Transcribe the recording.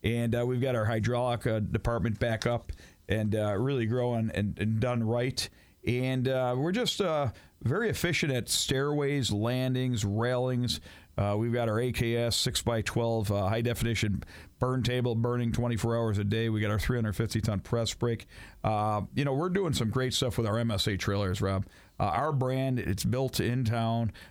And uh, we've got our hydraulic uh, department back up and uh, really growing and, and done right. And uh, we're just uh, very efficient at stairways, landings, railings. Uh, we've got our AKS 6x12 uh, high definition burn table burning 24 hours a day. we got our 350 ton press brake. Uh, you know, we're doing some great stuff with our MSA trailers, Rob. Uh, our brand, it's built in town,